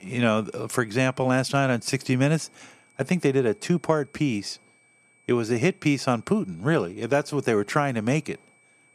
you know, for example, last night on Sixty Minutes, I think they did a two-part piece. It was a hit piece on Putin. Really, that's what they were trying to make it.